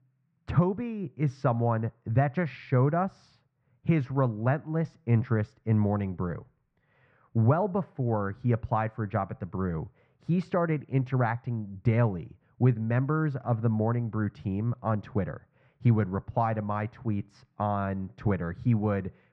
Toby is someone that just showed us his relentless interest in Morning Brew. Well, before he applied for a job at the brew, he started interacting daily with members of the Morning Brew team on Twitter. He would reply to my tweets on Twitter, he would